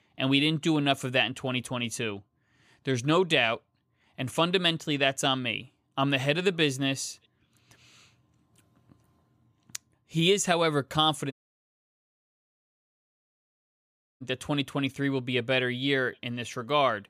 and we didn't do enough of that in 2022. There's no doubt, and fundamentally, that's on me. I'm the head of the business." He is, however, confident that 2023 will be a better year in this regard.